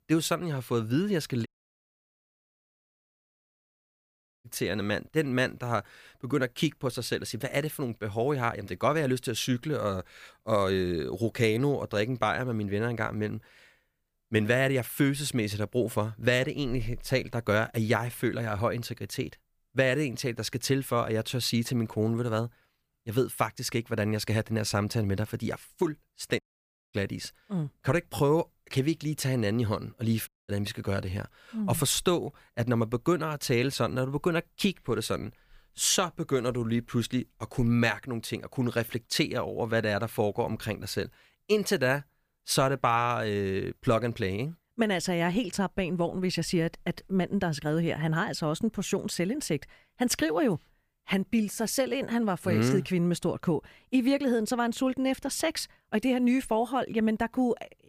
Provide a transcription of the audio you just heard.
Det er jo sådan, jeg har fået at vide, jeg skal leve. selvreflekterende mand, den mand, der har begyndt at kigge på sig selv og sige, hvad er det for nogle behov, jeg har? Jamen det kan godt være, at jeg har lyst til at cykle og, og øh, rocano og drikke en bajer med mine venner engang imellem. Men hvad er det, jeg følelsesmæssigt har brug for? Hvad er det egentlig tal, der gør, at jeg føler, at jeg har høj integritet? Hvad er det egentlig tal, der skal til for, at jeg tør sige til min kone, ved du hvad? Jeg ved faktisk ikke, hvordan jeg skal have den her samtale med dig, fordi jeg er fuldstændig glatis. Mm. Kan du ikke prøve, kan vi ikke lige tage hinanden i hånden og lige finde hvordan vi skal gøre det her? Mm. Og forstå, at når man begynder at tale sådan, når du begynder at kigge på det sådan, så begynder du lige pludselig at kunne mærke nogle ting og kunne reflektere over, hvad det er, der foregår omkring dig selv. Indtil da, så er det bare øh, plug and play, ikke? Men altså, jeg er helt tabt bag en vogn, hvis jeg siger, at, at manden, der har skrevet her, han har altså også en portion selvindsigt. Han skriver jo... Han bildte sig selv ind, han var forelsket mm-hmm. kvinde med stort K. I virkeligheden, så var han sulten efter sex. Og i det her nye forhold, jamen der kunne,